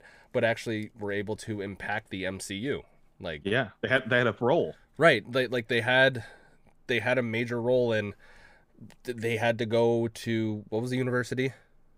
but actually were able to impact the MCU. Like, yeah, they had they had a role, right? Like they had they had a major role in. They had to go to what was the university